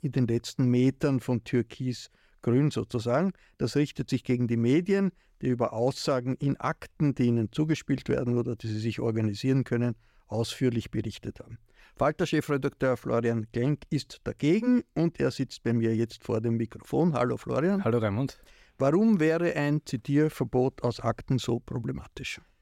in den letzten Metern von Türkis-Grün sozusagen. Das richtet sich gegen die Medien, die über Aussagen in Akten, die ihnen zugespielt werden oder die sie sich organisieren können, ausführlich berichtet haben. Falter-Chefredakteur Florian Glenk ist dagegen und er sitzt bei mir jetzt vor dem Mikrofon. Hallo Florian. Hallo Raymond. Warum wäre ein Zitierverbot aus Akten so problematisch?